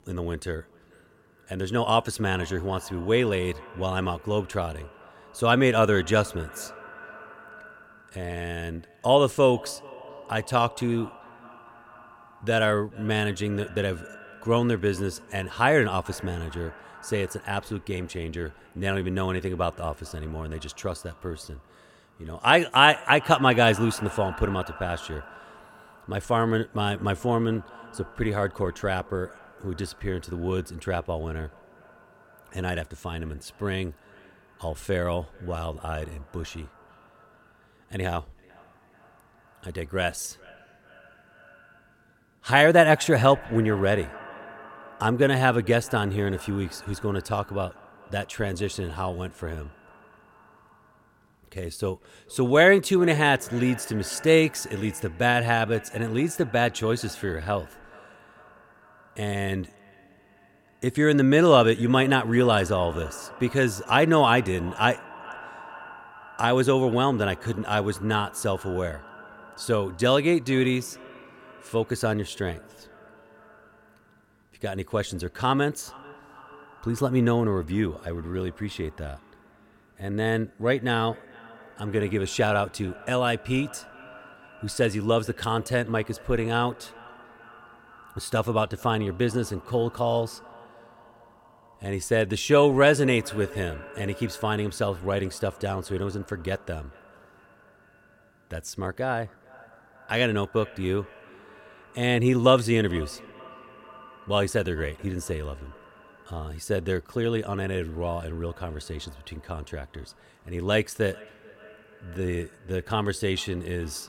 in the winter and there's no office manager who wants to be waylaid while i'm out globetrotting so i made other adjustments and all the folks i talk to that are managing that have grown their business and hired an office manager say it's an absolute game changer they don't even know anything about the office anymore and they just trust that person you know I, I, I cut my guys loose in the fall and put them out to pasture my farmer my, my foreman is a pretty hardcore trapper who would disappear into the woods and trap all winter and i'd have to find him in spring all feral wild eyed and bushy anyhow i digress hire that extra help when you're ready i'm gonna have a guest on here in a few weeks who's gonna talk about that transition and how it went for him okay so, so wearing two many a hats leads to mistakes it leads to bad habits and it leads to bad choices for your health and if you're in the middle of it you might not realize all this because i know i didn't I, I was overwhelmed and i couldn't i was not self-aware so delegate duties focus on your strengths if you've got any questions or comments please let me know in a review i would really appreciate that and then right now I'm going to give a shout out to L.I. Pete, who says he loves the content Mike is putting out. Stuff about defining your business and cold calls. And he said the show resonates with him and he keeps finding himself writing stuff down so he doesn't forget them. That's a smart guy. I got a notebook, do you? And he loves the interviews. Well, he said they're great. He didn't say he loved them. Uh, he said they're clearly unedited, raw, and real conversations between contractors. And he likes that the The conversation is